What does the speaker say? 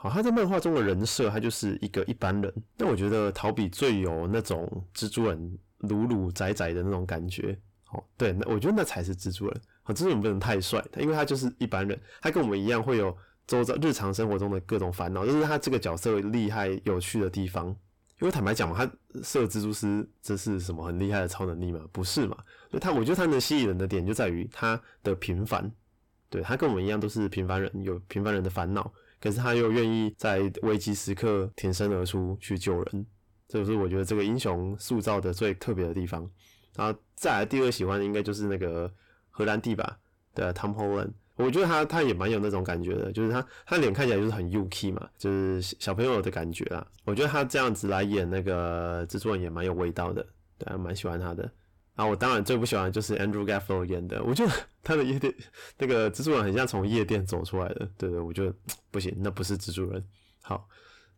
，他在漫画中的人设，他就是一个一般人。那我觉得陶比最有那种蜘蛛人鲁鲁仔仔的那种感觉，哦，对，那我觉得那才是蜘蛛人。啊，蜘蛛不能太帅，因为他就是一般人，他跟我们一样会有周遭日常生活中的各种烦恼，这、就是他这个角色厉害有趣的地方。因为坦白讲，他射蜘蛛丝这是什么很厉害的超能力嘛？不是嘛？所以他，我觉得他能吸引人的点就在于他的平凡，对他跟我们一样都是平凡人，有平凡人的烦恼，可是他又愿意在危机时刻挺身而出去救人，这是我觉得这个英雄塑造的最特别的地方。然后再来第二喜欢的应该就是那个。荷兰地板，对啊，Tom Holland，我觉得他他也蛮有那种感觉的，就是他他脸看起来就是很 UK 嘛，就是小朋友的感觉啦。我觉得他这样子来演那个蜘蛛人也蛮有味道的，对、啊，蛮喜欢他的。啊，我当然最不喜欢的就是 Andrew Garfield 演的，我觉得他的夜店那个蜘蛛人很像从夜店走出来的，对对,對，我就不行，那不是蜘蛛人。好